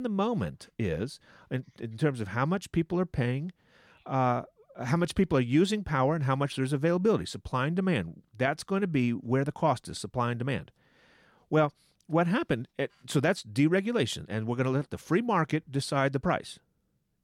the moment is, in, in terms of how much people are paying, uh, how much people are using power, and how much there's availability, supply and demand, that's going to be where the cost is supply and demand. Well, what happened? At, so that's deregulation, and we're going to let the free market decide the price